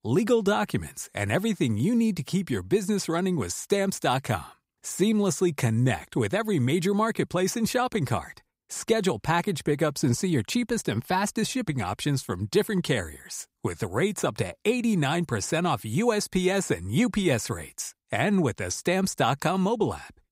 legal documents, and everything you need to keep your business running with Stamps.com seamlessly connect with every major marketplace and shopping cart. Schedule package pickups and see your cheapest and fastest shipping options from different carriers. With rates up to 89% off USPS and UPS rates. And with the Stamps.com mobile app,